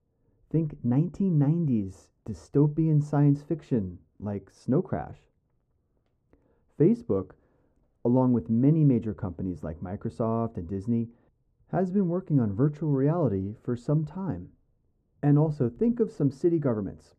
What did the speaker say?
Think 1990s dystopian science fiction like Snow Crash. Facebook, along with many major companies like Microsoft and Disney, has been working on virtual reality for some time. And also, think of some city governments.